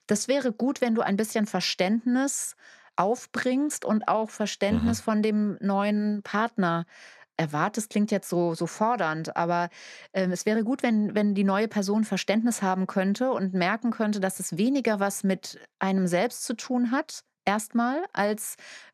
das wäre gut, wenn du ein bisschen Verständnis aufbringst und auch Verständnis mhm. von dem neuen Partner. Erwartet, klingt jetzt so, so fordernd, aber äh, es wäre gut, wenn, wenn die neue Person Verständnis haben könnte und merken könnte, dass es weniger was mit einem selbst zu tun hat, erstmal, als